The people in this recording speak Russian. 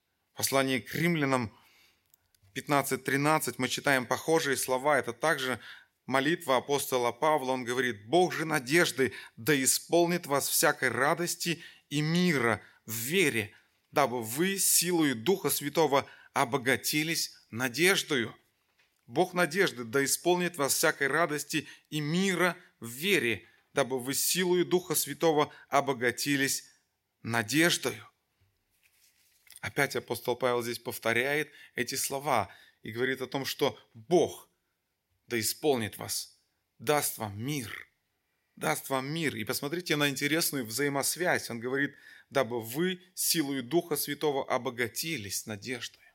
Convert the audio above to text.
Послание к римлянам 15.13 мы читаем похожие слова. Это также молитва апостола Павла. Он говорит, «Бог же надежды да исполнит вас всякой радости и мира в вере, дабы вы силой Духа Святого обогатились надеждою». Бог надежды да исполнит вас всякой радости и мира в вере, дабы вы силой Духа Святого обогатились надеждою. Опять апостол Павел здесь повторяет эти слова и говорит о том, что Бог да исполнит вас, даст вам мир, даст вам мир. И посмотрите на интересную взаимосвязь. Он говорит, дабы вы силой Духа Святого обогатились надеждой.